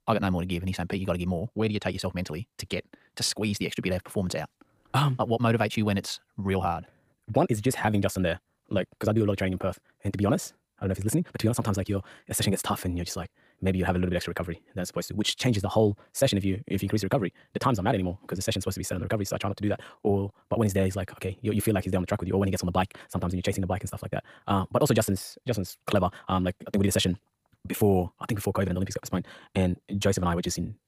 I got no more to give and he's saying, Pete, you got to give more, where do you take yourself mentally to get, to squeeze the extra bit of performance out? Um, like what motivates you when it's real hard? One is just having Justin there. Like, cause I do a lot of training in Perth and to be honest, I don't know if he's listening, but to be honest, sometimes like your a session gets tough and you're just like, maybe you have a little bit extra recovery than it's supposed to, which changes the whole session if you if you increase the recovery. The times are mad anymore because the session's supposed to be set on the recovery. So I try not to do that. Or but when he's there, he's like, okay, you, you feel like he's there on the track with you. Or when he gets on the bike, sometimes and you're chasing the bike and stuff like that. Um, but also Justin's Justin's clever. Um, like I think we did a session. Before I think before COVID and the Olympics got postponed, and Joseph and I were just in